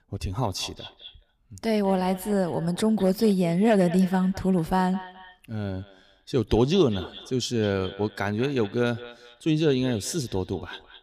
我挺好奇的。对，我来自我们中国最炎热的地方吐鲁番。嗯，是有多热呢？就是我感觉有个最热应该有四十多度吧